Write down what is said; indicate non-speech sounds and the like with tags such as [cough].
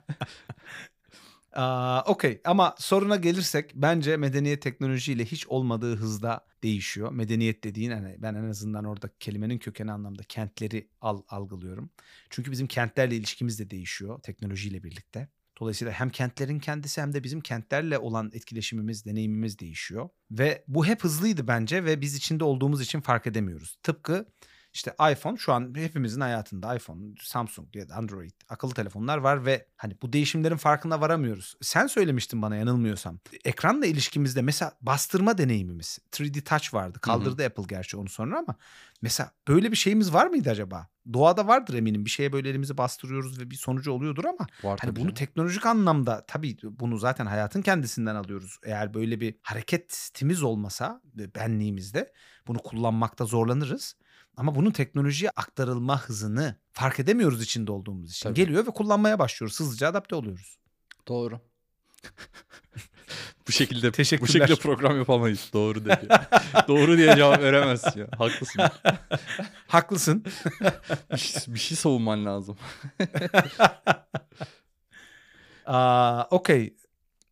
Okey ama soruna gelirsek bence medeniyet teknolojiyle hiç olmadığı hızda değişiyor. Medeniyet dediğin hani ben en azından orada kelimenin kökeni anlamda kentleri al- algılıyorum. Çünkü bizim kentlerle ilişkimiz de değişiyor teknolojiyle birlikte. Dolayısıyla hem kentlerin kendisi hem de bizim kentlerle olan etkileşimimiz, deneyimimiz değişiyor. Ve bu hep hızlıydı bence ve biz içinde olduğumuz için fark edemiyoruz. Tıpkı işte iPhone şu an hepimizin hayatında iPhone, Samsung Android akıllı telefonlar var ve hani bu değişimlerin farkına varamıyoruz. Sen söylemiştin bana yanılmıyorsam. Ekranla ilişkimizde mesela bastırma deneyimimiz, 3D Touch vardı, kaldırdı Hı-hı. Apple gerçi onu sonra ama mesela böyle bir şeyimiz var mıydı acaba? Doğada vardır eminim. Bir şeye böyle elimizi bastırıyoruz ve bir sonucu oluyordur ama bu hani bunu yani. teknolojik anlamda tabii bunu zaten hayatın kendisinden alıyoruz. Eğer böyle bir hareket olmasa benliğimizde bunu kullanmakta zorlanırız ama bunun teknolojiye aktarılma hızını fark edemiyoruz içinde olduğumuz için Tabii. geliyor ve kullanmaya başlıyoruz hızlıca adapte oluyoruz doğru [laughs] bu şekilde bu şekilde program yapamayız doğru dedi. [gülüyor] [gülüyor] doğru diye cevap veremezsin haklısın [gülüyor] haklısın [gülüyor] [gülüyor] bir, bir şey savunman lazım [laughs] Okey.